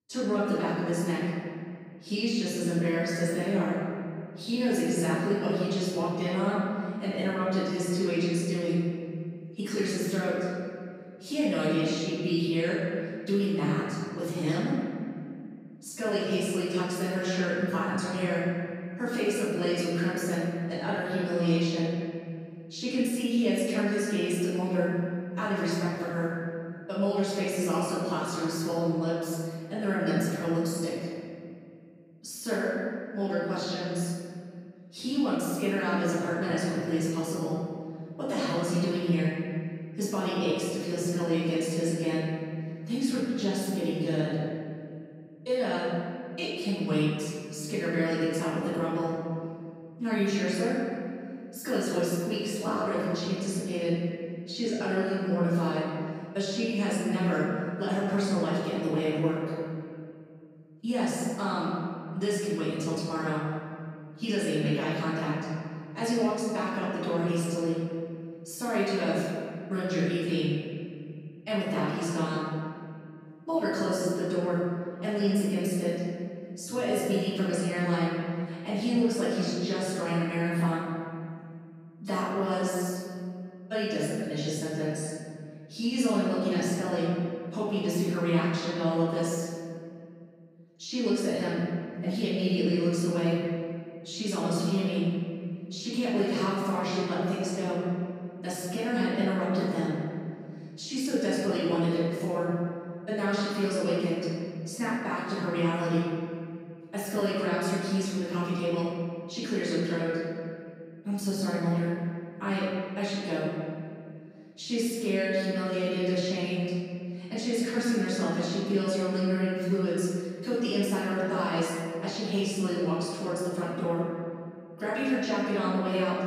to rub the back of his neck. He's just as embarrassed as they are. He knows exactly what he just walked in on and interrupted his two agents doing. He clears his throat. He had no idea she'd be here doing that with him. Scully hastily tucks in her shirt and flattens her hair, her face ablaze with crimson and utter humiliation. She can see he has turned his gaze to Mulder out of respect for her, but Mulder's face is also plastered with swollen lips and the remnants of her lipstick. Sir, Mulder questions he wants skinner out of his apartment as quickly as possible what the hell is he doing here his body aches to feel scully against his again things were just getting good it uh it can wait skinner barely gets out with a grumble. are you sure sir scully's voice squeaks louder than she anticipated she is utterly mortified but she has never let her personal life get in the way of work yes um this can wait until tomorrow. He doesn't even make eye contact as he walks back out the door hastily. Sorry to have ruined your evening. And with that, he's gone. Mulder closes the door and leans against it. Sweat is beating from his hairline, and he looks like he's just ran a marathon. That was. But he doesn't finish his sentence. He's only looking at Scully, hoping to see her reaction to all of this. She looks at him, and he immediately looks away she's almost fuming she can't believe how far she let things go the skinner had interrupted them she so desperately wanted it before but now she feels awakened snapped back to her reality as scully grabs her keys from the coffee table she clears her throat. i'm so sorry mulder i i should go she is scared humiliated ashamed and she is cursing herself as she feels her lingering fluids coat the inside of her thighs. As she hastily walks towards the front door, grabbing her jacket on the way out